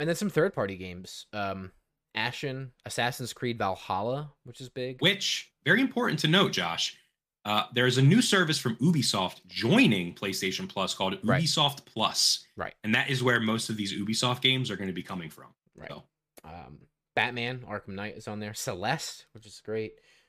and then some third party games um, Ashen, Assassin's Creed Valhalla, which is big. Which, very important to note, Josh, uh, there is a new service from Ubisoft joining PlayStation Plus called Ubisoft right. Plus. Right. And that is where most of these Ubisoft games are going to be coming from. Right. So. Um. Batman, Arkham Knight is on there. Celeste, which is great.